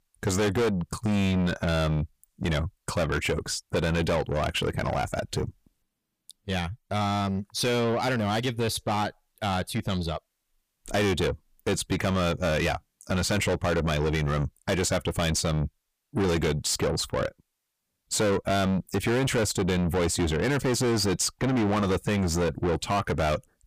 cuz they're good clean um you know clever jokes that an adult will actually kind of laugh at too yeah um, so i don't know i give this bot uh, two thumbs up i do too it's become a, a yeah an essential part of my living room i just have to find some really good skills for it so um, if you're interested in voice user interfaces it's going to be one of the things that we'll talk about